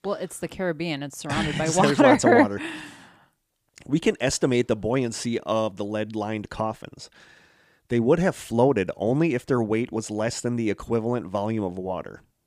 Well, it's the Caribbean. It's surrounded by water. so we can estimate the buoyancy of the lead-lined coffins. They would have floated only if their weight was less than the equivalent volume of water.